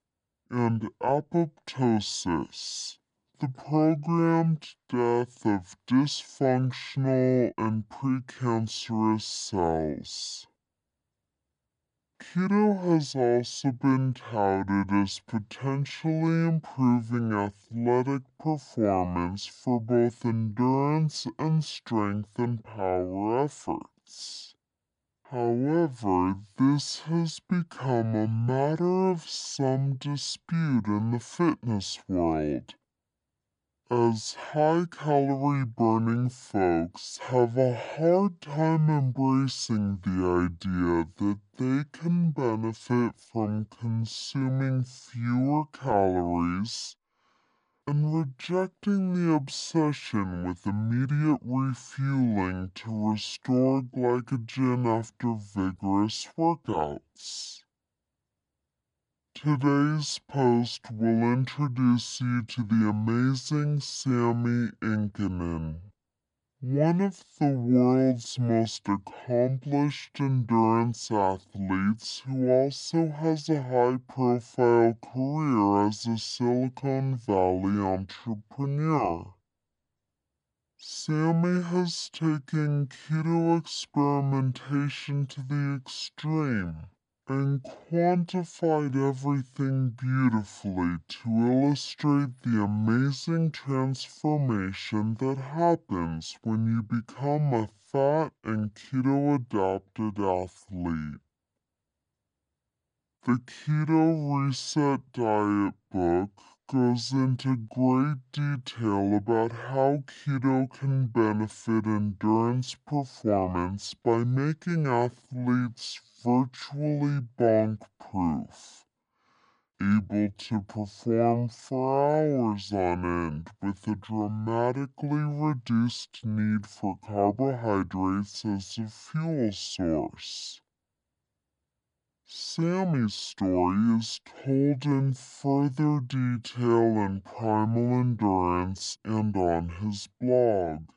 and apoptosis. The programmed death of dysfunctional and precancerous cells. Keto has also been touted as potentially improving athletic performance for both endurance and strength and power efforts. However, this has become a matter of some dispute in the fitness world, as high calorie burning folks have a hard time embracing the idea that they can benefit from consuming fewer calories and rejecting the obsession with immediate refueling to restore glycogen after vigorous workouts today's post will introduce you to the amazing sammy inkanen one of the world's most accomplished endurance athletes who also has a high-profile career as a silicon valley entrepreneur sammy has taken keto experimentation to the extreme and quantified everything beautifully to illustrate the amazing transformation that happens when you become a fat and keto-adapted athlete the Keto Reset Diet book goes into great detail about how keto can benefit endurance performance by making athletes virtually bonk proof, able to perform for hours on end with a dramatically reduced need for carbohydrates as a fuel source. Sammy's story is told in further detail in Primal Endurance and on his blog.